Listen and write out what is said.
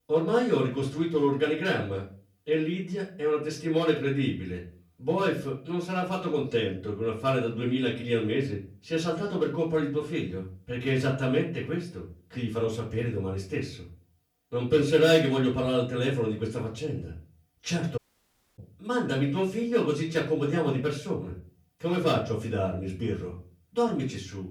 Ormai ho ricostruito l'organigramma e Lidia è una testimone credibile. Boif non sarà affatto contento che un affare da duemila kg al mese sia saltato per colpa di tuo figlio, perché è esattamente questo che gli farò sapere domani stesso. Non penserai che voglio parlare al telefono di questa faccenda? Certo mandami tuo figlio così ci accomodiamo di persona. Come faccio a fidarmi, sbirro? Dormici su